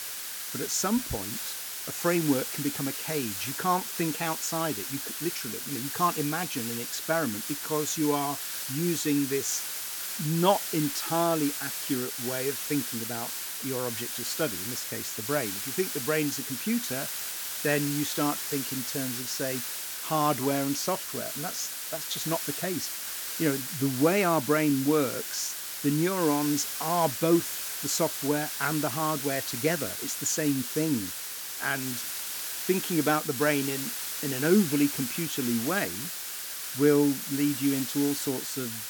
but at some point, a framework can become a cage. You can't think outside it. You could, literally, you know, you can't imagine an experiment because you are using this not entirely accurate way of thinking about your object of study in this case the brain if you think the brain's a computer then you start to think in terms of say hardware and software and that's that's just not the case you know the way our brain works the neurons are both the software and the hardware together it's the same thing and thinking about the brain in in an overly computerly way will lead you into all sorts of